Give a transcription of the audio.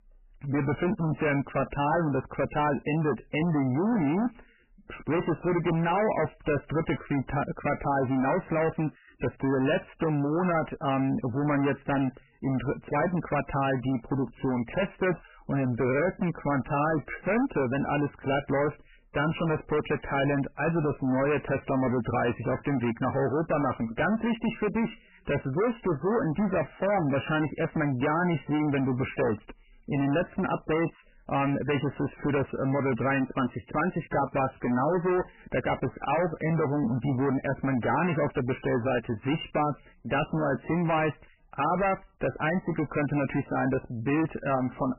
Wir befinden uns ja im Quartal und das Quartal endet Ende Juni. Sprich, es würde genau auf das dritte Quita- Quartal hinauslaufen, das ist der letzte Monat, ähm, wo man jetzt dann. Im zweiten Quartal die Produktion testet und im dritten Quartal könnte, wenn alles glatt läuft, dann schon das Project Highland, also das neue Tesla Model 30, auf dem Weg nach Europa machen. Ganz wichtig für dich, das wirst du so in dieser Form wahrscheinlich erstmal gar nicht sehen, wenn du bestellst. In den letzten Updates, ähm, welches es für das Model 2320 gab, war es genauso. Da gab es auch Änderungen und die wurden erstmal gar nicht auf der Bestellseite sichtbar. Das nur als Hinweis. Aber das Einzige könnte natürlich sein, das Bild ähm, von